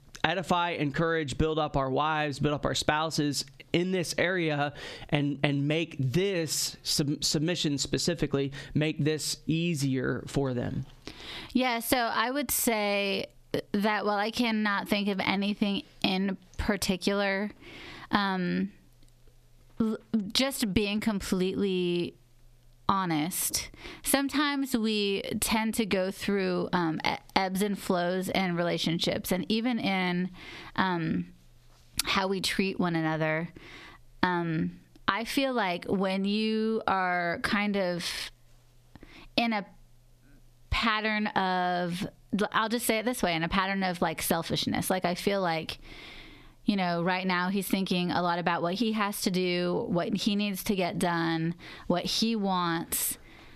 Edify, encourage, build up our wives, build up our spouses in this area, and and make this sub- submission specifically make this easier for them. Yeah. So I would say that while I cannot think of anything in particular, um, l- just being completely honest. Sometimes we tend to go through um, ebbs and flows in relationships, and even in um, how we treat one another. Um, I feel like when you are kind of in a pattern of, I'll just say it this way in a pattern of like selfishness. Like, I feel like, you know, right now he's thinking a lot about what he has to do, what he needs to get done, what he wants.